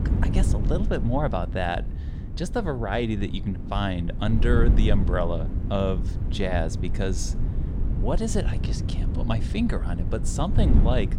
I guess, a little bit more about that. Just the variety that you can find under the umbrella of jazz because what is it? I just can't put my finger on it, but something like